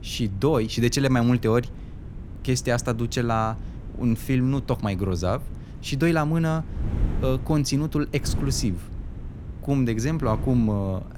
Și doi, și de cele mai multe ori, chestia asta duce la un film nu tocmai grozav, și doi, la mână uh, conținutul exclusiv. Cum de exemplu, acum